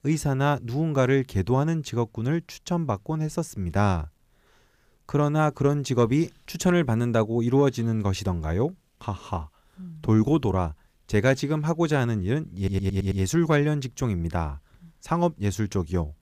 의사나 누군가를 계도하는 직업군을 추천받곤 했었습니다. 그러나 그런 직업이 추천을 받는다고 이루어지는 것이던가요? 하하 음. 돌고 돌아 제가 지금 하고자 하는 일은 예술 관련 직종입니다. 상업예술 쪽이요.